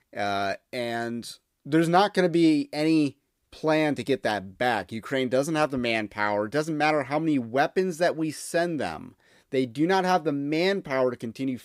and there's not going to be any. Plan to get that back. Ukraine doesn't have the manpower. It doesn't matter how many weapons that we send them, they do not have the manpower to continue